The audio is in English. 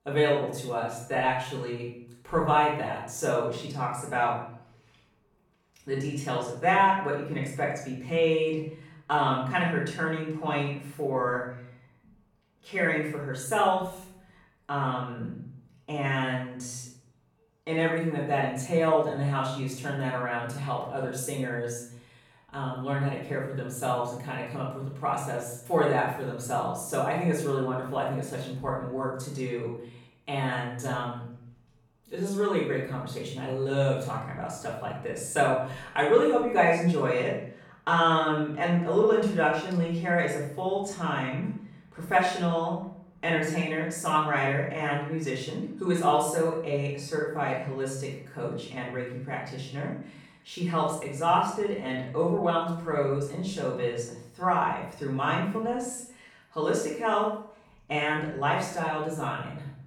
available to us that actually provide that. So she talks about the details of that, what you can expect to be paid. Um, kind of her turning point for caring for herself, um, and and everything that that entailed, and how she has turned that around to help other singers, um, learn how to care for themselves and kind of come up with a process for that for themselves. So I think it's really wonderful. I think it's such important work to do. And um, this is really a great conversation. I love talking about stuff like this. So I really hope you guys enjoy it. Um, and a little introduction Lee Kara is a full time professional entertainer, songwriter, and musician who is also a certified holistic coach and Reiki practitioner. She helps exhausted and overwhelmed pros in showbiz thrive through mindfulness, holistic health, and lifestyle design.